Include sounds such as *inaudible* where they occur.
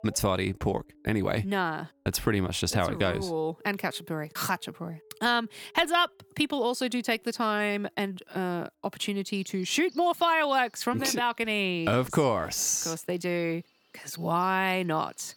Matsati pork anyway nah that's pretty much just how it goes rule. and kachapuri kachapuri um, heads up people also do take the time and uh, opportunity to shoot more fireworks from their balconies *laughs* of course of course they do Cause why not?